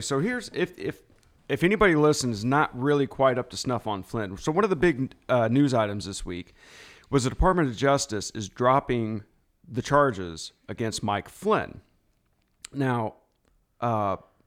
So, here's if, if, if anybody listens, not really quite up to snuff on Flynn. So, one of the big uh, news items this week was the Department of Justice is dropping the charges against Mike Flynn. Now, uh,